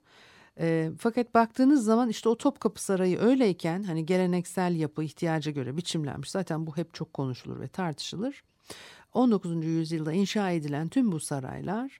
Fakat baktığınız zaman işte o Topkapı Sarayı öyleyken hani geleneksel yapı ihtiyaca göre biçimlenmiş. Zaten bu hep çok konuşulur ve tartışılır. 19. yüzyılda inşa edilen tüm bu saraylar